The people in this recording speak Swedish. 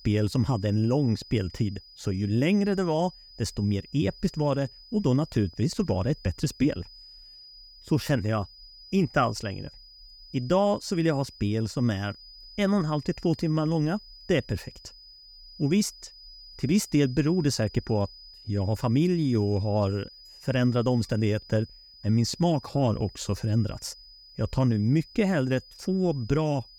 som hade en lång speltid. Så ju längre det var desto mer episkt var det och då naturligtvis så var det ett bättre spel. Så kände jag inte alls längre. Idag så vill jag ha spel som är en och en halv till två timmar långa. Det är perfekt. Och visst, till viss del beror det säkert på att jag har familj och har förändrade omständigheter. Men min smak har också förändrats. Jag tar nu mycket hellre två bra